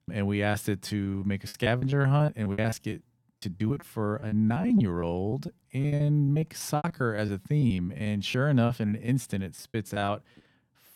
And we asked it to make a scavenger hunt. And we asked it to do it for a nine year old and make soccer as a theme. And sure enough, in an instant, it spits out